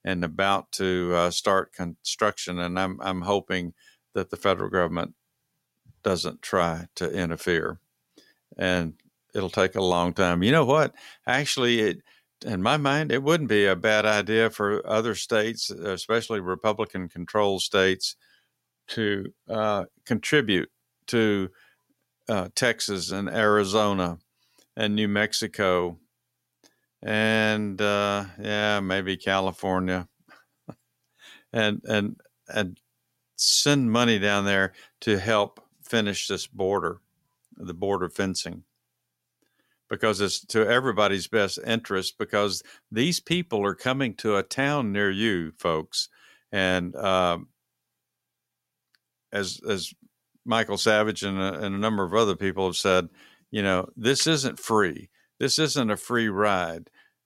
and about to uh, start construction and I'm, I'm hoping that the federal government doesn't try to interfere and it'll take a long time you know what actually it in my mind, it wouldn't be a bad idea for other states, especially Republican-controlled states, to uh, contribute to uh, Texas and Arizona and New Mexico, and uh, yeah, maybe California, and and and send money down there to help finish this border, the border fencing. Because it's to everybody's best interest. Because these people are coming to a town near you, folks, and uh, as as Michael Savage and a, and a number of other people have said, you know, this isn't free. This isn't a free ride.